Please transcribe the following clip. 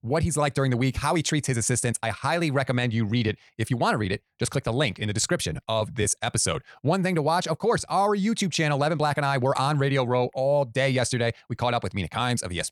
what he's like during the week, how he treats his assistants. I highly recommend you read it. If you want to read it, just click the link in the description of this episode one thing to watch of course our youtube channel levin black and i were on radio row all day yesterday we caught up with mina kimes of